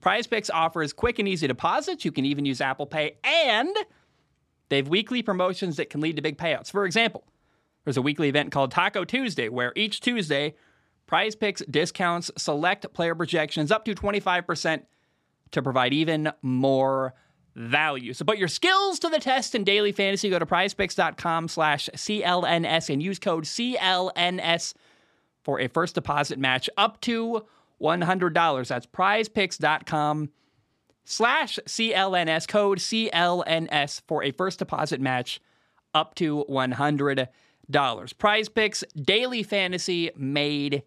Picks offers quick and easy deposits. You can even use Apple Pay, and they have weekly promotions that can lead to big payouts. For example, there's a weekly event called Taco Tuesday, where each Tuesday, Prize picks, discounts, select player projections up to 25% to provide even more value. So put your skills to the test in daily fantasy. Go to prizepicks.com slash CLNS and use code CLNS for a first deposit match up to $100. That's prizepicks.com slash CLNS, code CLNS for a first deposit match up to $100. Prize daily fantasy made